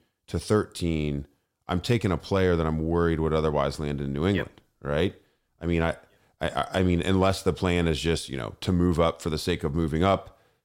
to 13 I'm taking a player that I'm worried would otherwise land in New England yep. right I mean I, yep. I I mean unless the plan is just you know to move up for the sake of moving up